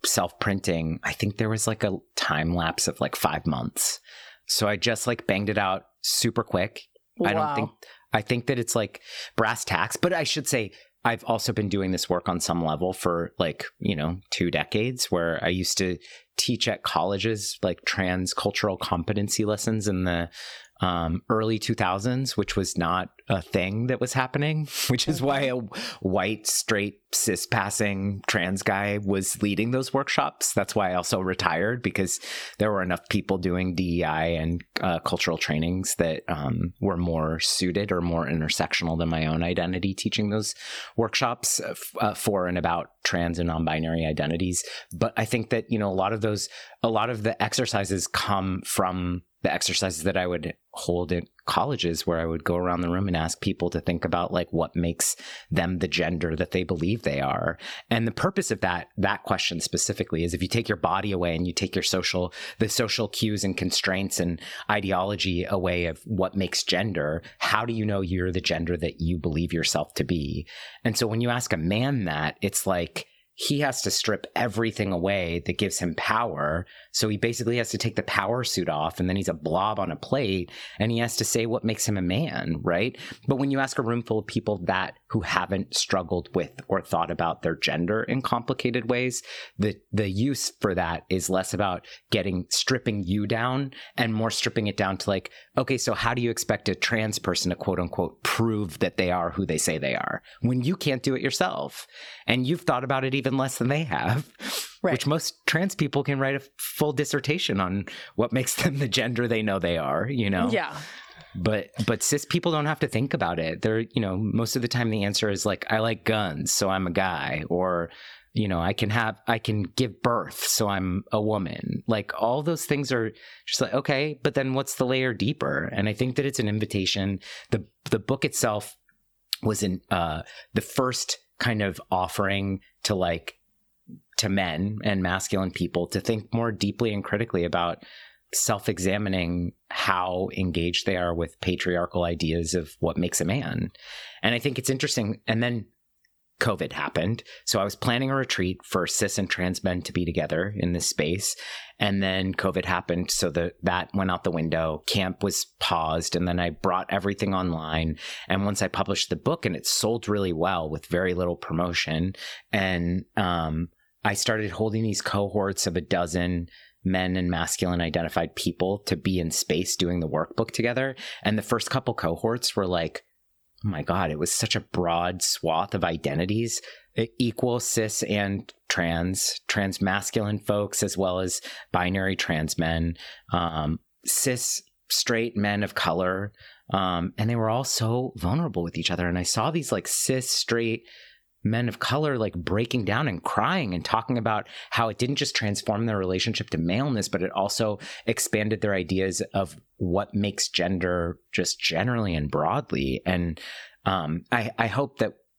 self printing, I think there was like a time lapse of like five months. So, I just like banged it out super quick. I don't wow. think, I think that it's like brass tacks, but I should say I've also been doing this work on some level for like, you know, two decades where I used to teach at colleges like trans cultural competency lessons in the, Early 2000s, which was not a thing that was happening, which is why a white, straight, cis passing trans guy was leading those workshops. That's why I also retired because there were enough people doing DEI and uh, cultural trainings that um, were more suited or more intersectional than my own identity, teaching those workshops uh, for and about trans and non binary identities. But I think that, you know, a lot of those, a lot of the exercises come from the exercises that I would hold in colleges where I would go around the room and ask people to think about like what makes them the gender that they believe they are. And the purpose of that that question specifically is if you take your body away and you take your social the social cues and constraints and ideology away of what makes gender, how do you know you're the gender that you believe yourself to be? And so when you ask a man that, it's like he has to strip everything away that gives him power so he basically has to take the power suit off and then he's a blob on a plate and he has to say what makes him a man right but when you ask a room full of people that who haven't struggled with or thought about their gender in complicated ways the, the use for that is less about getting stripping you down and more stripping it down to like okay so how do you expect a trans person to quote unquote prove that they are who they say they are when you can't do it yourself and you've thought about it even less than they have Right. Which most trans people can write a full dissertation on what makes them the gender they know they are, you know. Yeah. But but cis people don't have to think about it. They're you know most of the time the answer is like I like guns so I'm a guy or you know I can have I can give birth so I'm a woman. Like all those things are just like okay, but then what's the layer deeper? And I think that it's an invitation. the The book itself was in uh, the first kind of offering to like. To men and masculine people to think more deeply and critically about self-examining how engaged they are with patriarchal ideas of what makes a man. And I think it's interesting. And then COVID happened. So I was planning a retreat for cis and trans men to be together in this space. And then COVID happened. So the that went out the window. Camp was paused. And then I brought everything online. And once I published the book, and it sold really well with very little promotion. And um, I started holding these cohorts of a dozen men and masculine identified people to be in space doing the workbook together. And the first couple cohorts were like, oh my God, it was such a broad swath of identities equal cis and trans, trans masculine folks, as well as binary trans men, um, cis straight men of color. Um, and they were all so vulnerable with each other. And I saw these like cis straight men of color like breaking down and crying and talking about how it didn't just transform their relationship to maleness but it also expanded their ideas of what makes gender just generally and broadly and um, I, I hope that